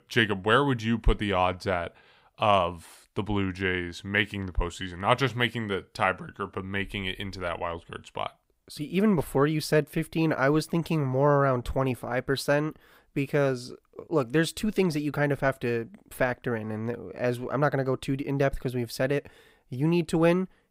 Jacob, where would you put the odds at of the Blue Jays making the postseason, not just making the tiebreaker, but making it into that Wild Card spot? See, even before you said 15, I was thinking more around 25% because look, there's two things that you kind of have to factor in and as I'm not going to go too in depth because we've said it, you need to win